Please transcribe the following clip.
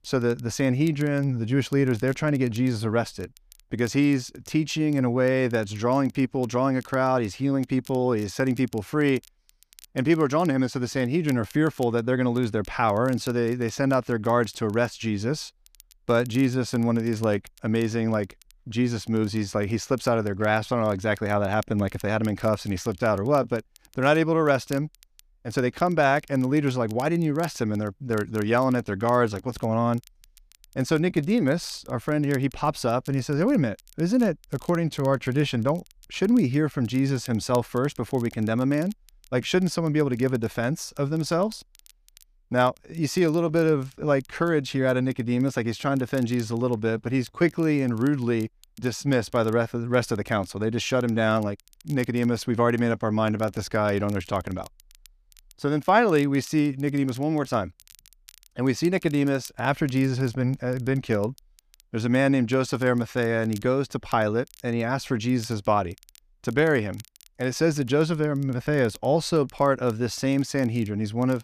So the, the Sanhedrin, the Jewish leaders, they're trying to get Jesus arrested because he's teaching in a way that's drawing people, drawing a crowd, he's healing people, he's setting people free. And people are drawn to him, and so the Sanhedrin are fearful that they're gonna lose their power, and so they they send out their guards to arrest Jesus but Jesus in one of these like amazing like Jesus moves he's like he slips out of their grasp I don't know exactly how that happened like if they had him in cuffs and he slipped out or what but they're not able to arrest him and so they come back and the leaders are like why didn't you arrest him and they're they're they're yelling at their guards like what's going on and so Nicodemus our friend here he pops up and he says hey wait a minute isn't it according to our tradition don't shouldn't we hear from Jesus himself first before we condemn a man like shouldn't someone be able to give a defense of themselves now you see a little bit of like courage here out of Nicodemus, like he's trying to defend Jesus a little bit, but he's quickly and rudely dismissed by the rest of the council. They just shut him down, like Nicodemus, we've already made up our mind about this guy. You don't know what you're talking about. So then finally we see Nicodemus one more time, and we see Nicodemus after Jesus has been uh, been killed. There's a man named Joseph Arimathea, and he goes to Pilate and he asks for Jesus' body to bury him. And it says that Joseph of Arimathea is also part of this same Sanhedrin. He's one of